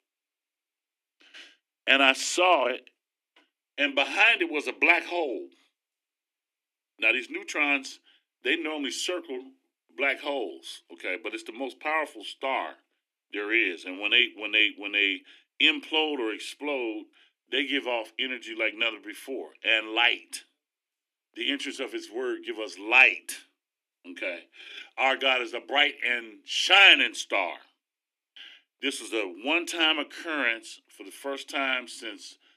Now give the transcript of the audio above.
And I saw it, and behind it was a black hole. Now, these neutrons, they normally circle black holes, okay, but it's the most powerful star there is and when they when they when they implode or explode they give off energy like of before and light the entrance of his word give us light okay our god is a bright and shining star this is a one time occurrence for the first time since